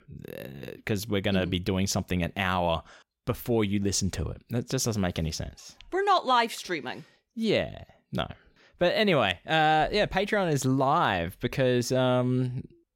cuz we're going to mm. be doing something an hour before you listen to it that just doesn't make any sense we're not live streaming yeah no but anyway uh yeah patreon is live because um